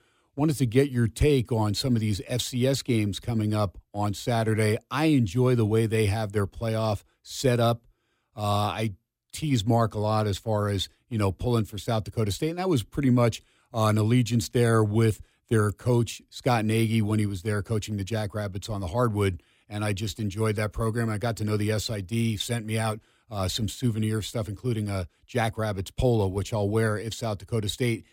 Wanted to get your take on some of these FCS games coming up on Saturday. I enjoy the way they have their playoff set up. Uh, I tease Mark a lot as far as you know pulling for South Dakota State, and that was pretty much uh, an allegiance there with. Their coach Scott Nagy, when he was there coaching the Jackrabbits on the hardwood, and I just enjoyed that program. I got to know the SID, sent me out uh, some souvenir stuff, including a Jackrabbits polo, which I'll wear if South Dakota State